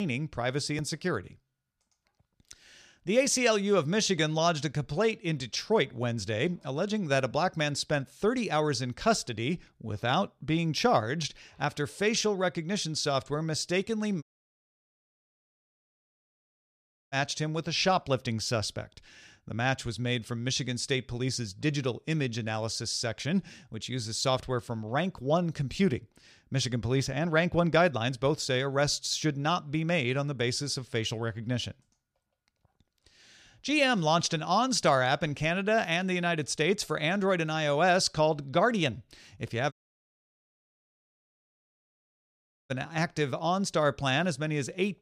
privacy and security. The ACLU of Michigan lodged a complaint in Detroit Wednesday alleging that a black man spent 30 hours in custody without being charged after facial recognition software mistakenly matched him with a shoplifting suspect. The match was made from Michigan State Police's digital image analysis section, which uses software from Rank 1 Computing. Michigan Police and Rank 1 Guidelines both say arrests should not be made on the basis of facial recognition. GM launched an OnStar app in Canada and the United States for Android and iOS called Guardian. If you have an active OnStar plan, as many as eight